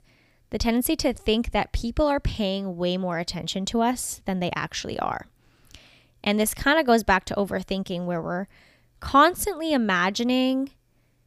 the tendency to think that people are paying way more attention to us than they actually are and this kind of goes back to overthinking where we're Constantly imagining